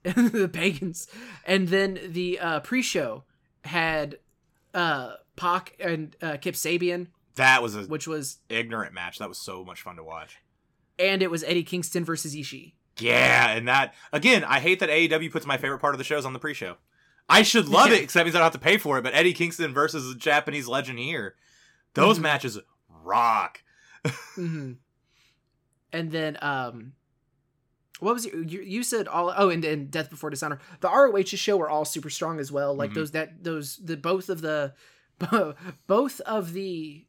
the Pagans. And then the uh pre show had uh Pac and uh Kip Sabian. That was a which was ignorant match. That was so much fun to watch. And it was Eddie Kingston versus Ishii. Yeah, and that again, I hate that AEW puts my favorite part of the shows on the pre show. I should love yeah. it, except I don't have to pay for it. But Eddie Kingston versus a Japanese legend here, those mm-hmm. matches rock. mm-hmm. And then, um what was your, you, you said all? Oh, and then Death Before Dishonor, the ROH show were all super strong as well. Like mm-hmm. those, that those the both of the, both of the,